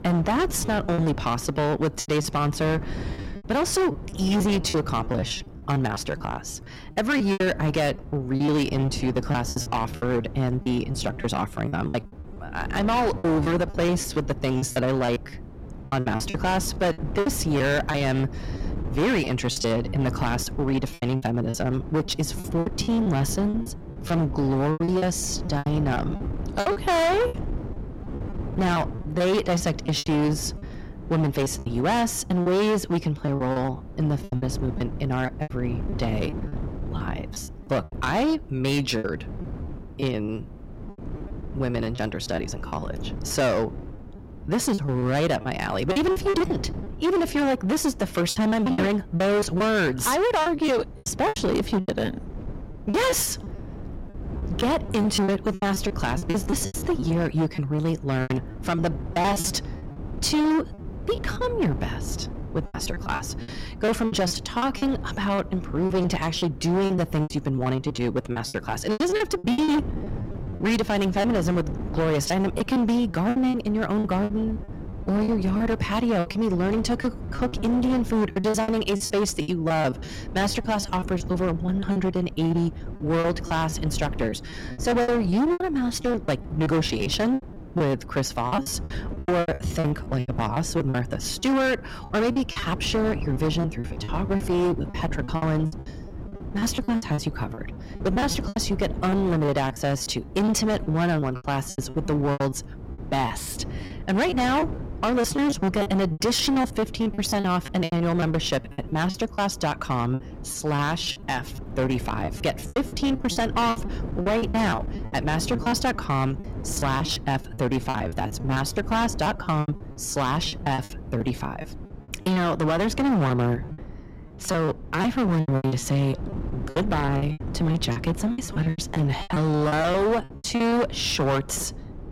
And that's not only possible with today's sponsor, but also easy to accomplish on Masterclass. Every year, I get really into the classes offered and the instructors offering them. Like I'm all over the place with the things that I like on masterclass but this year I am very interested in the class redefining feminism which is 14 lessons from Gloria Steinem. Okay. Now, they dissect issues women face in the US and ways we can play a role in the feminist movement in our everyday lives. Look, I majored in women and gender studies in college. So, this is right up my alley. But even if you didn't, even if you're like, this is the first time I'm I hearing mean, those words. I would argue, especially if you didn't. Yes. Get into it with Masterclass because this is the year you can really learn from the best to become your best with Masterclass. Go from just talking about improving to actually doing the things you've been wanting to do with Masterclass. And it doesn't have to be. Redefining feminism with Gloria Steinem. It can be gardening in your own garden or your yard or patio. It can be learning to cook Indian food or designing a space that you love. Masterclass offers over 180 world class instructors. So whether you want to master like negotiation with Chris Voss or think like a boss with Martha Stewart or maybe capture your vision through photography with Petra Collins masterclass has you covered with masterclass you get unlimited access to intimate one-on-one classes with the world's best and right now our listeners will get an additional 15% off an annual membership at masterclass.com slash f35 get 15% off right now at masterclass.com slash f35 that's masterclass.com slash f35 you know the weather's getting warmer so i for one am ready to say goodbye to my jackets and my sweaters and hello to shorts